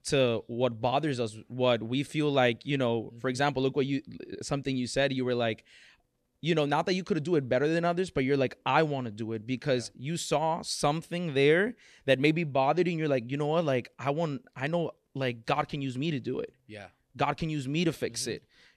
to what bothers us, what we feel like. You know, mm-hmm. for example, look what you something you said. You were like. You know, not that you could have do it better than others, but you're like, I want to do it because yeah. you saw something there that maybe bothered you. and You're like, you know what? Like, I want, I know, like God can use me to do it. Yeah, God can use me to fix mm-hmm. it.